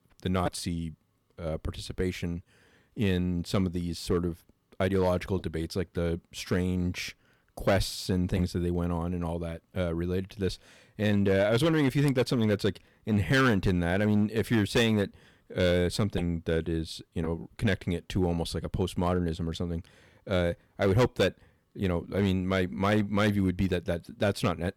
the nazi uh, participation in some of these sort of ideological debates like the strange Quests and things that they went on and all that uh, related to this, and uh, I was wondering if you think that's something that's like inherent in that. I mean, if you're saying that uh, something that is, you know, connecting it to almost like a postmodernism or something, uh, I would hope that, you know, I mean, my my my view would be that that that's not